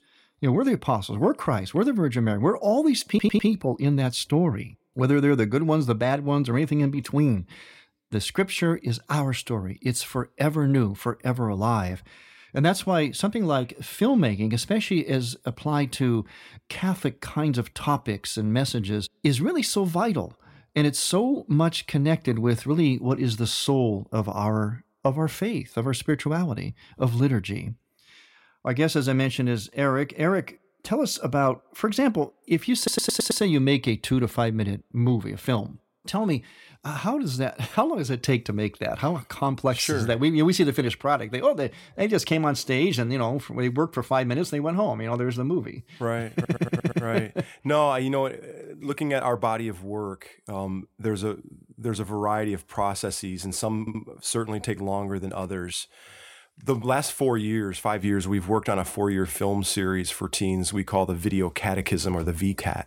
you know we're the apostles we're christ we're the virgin mary we're all these people in that story whether they're the good ones the bad ones or anything in between the scripture is our story it's forever new forever alive and that's why something like filmmaking especially as applied to catholic kinds of topics and messages is really so vital and it's so much connected with really what is the soul of our of our faith, of our spirituality, of liturgy. I guess as I mentioned is Eric, Eric, tell us about, for example, if you say you make a 2 to 5 minute movie, a film. Tell me, how does that how long does it take to make that? How complex sure. is that? We, you know, we see the finished product. They oh they, they just came on stage and you know, they worked for 5 minutes and they went home. You there know, there's the movie. Right, right. no, you know, looking at our body of work, um, there's a there's a variety of processes and some certainly take longer than others the last four years five years we've worked on a four-year film series for teens we call the video catechism or the vcat